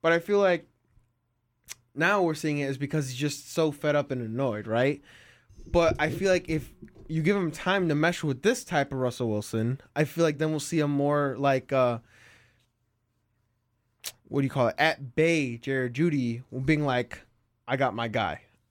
But I feel like now we're seeing it is because he's just so fed up and annoyed, right? But I feel like if. You give him time to mesh with this type of Russell Wilson. I feel like then we'll see him more like, uh, what do you call it? At bay, Jared Judy being like, I got my guy.